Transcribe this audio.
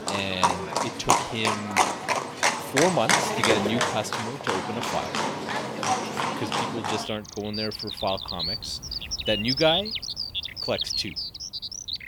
and it took him Four months to get a new customer to open a file because people just aren't going there for file comics. That new guy collects two. Mm